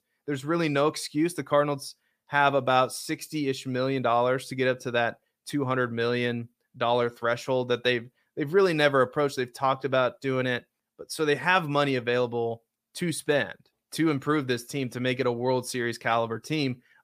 There's really no excuse. The Cardinals have about sixty-ish million dollars to get up to that two hundred million dollar threshold that they've they've really never approached. They've talked about doing it, but so they have money available to spend to improve this team to make it a World Series caliber team